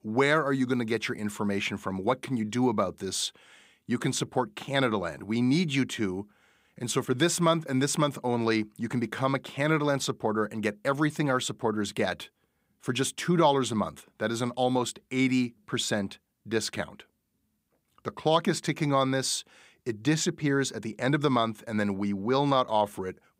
Where are you going to get your information from? What can you do about this? You can support Canada land. We need you to. And so, for this month and this month only, you can become a Canada land supporter and get everything our supporters get for just $2 a month. That is an almost 80% discount. The clock is ticking on this. It disappears at the end of the month and then we will not offer it.